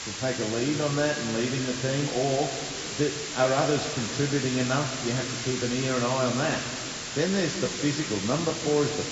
will take a lead on that and leading the team. Or do, are others contributing enough? You have to keep an ear and eye on that. Then there's the physical. Number four is the